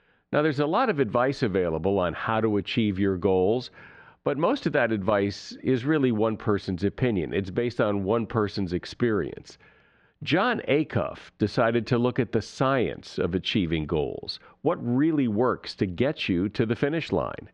Now, there's a lot of advice available on how to achieve your goals, but most of that advice is really one person's opinion. It's based on one person's experience. John Acuff decided to look at the science of achieving goals what really works to get you to the finish line?